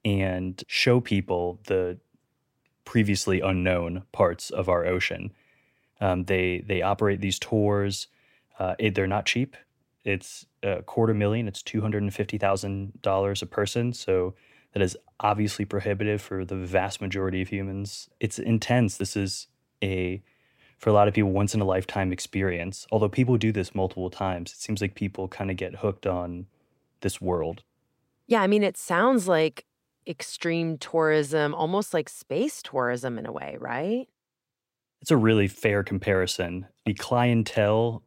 and show people the previously unknown parts of our ocean. Um, they they operate these tours. Uh, they're not cheap. It's a quarter million. It's two hundred and fifty thousand dollars a person. So that is obviously prohibitive for the vast majority of humans. It's intense. This is a for a lot of people, once in a lifetime experience. Although people do this multiple times, it seems like people kind of get hooked on this world. Yeah, I mean, it sounds like extreme tourism, almost like space tourism in a way, right? It's a really fair comparison. The clientele